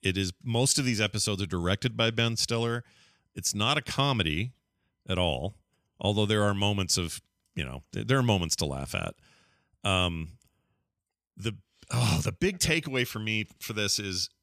it is most of these episodes are directed by Ben Stiller it's not a comedy at all although there are moments of you know th- there are moments to laugh at um the oh the big takeaway for me for this is